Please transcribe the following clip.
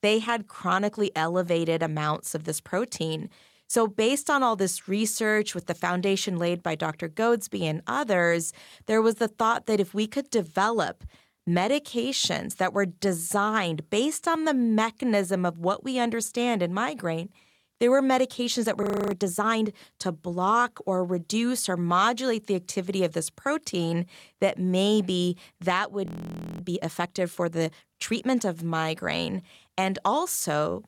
they had chronically elevated amounts of this protein. So, based on all this research with the foundation laid by Dr. Goadsby and others, there was the thought that if we could develop medications that were designed based on the mechanism of what we understand in migraine, there were medications that were designed to block or reduce or modulate the activity of this protein, that maybe that would be effective for the treatment of migraine. And also,